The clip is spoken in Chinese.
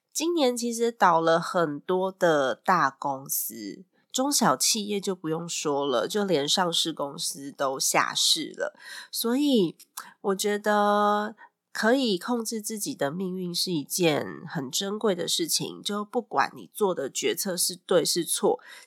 今年其实倒了很多的大公司，中小企业就不用说了，就连上市公司都下市了。所以我觉得可以控制自己的命运是一件很珍贵的事情。就不管你做的决策是对是错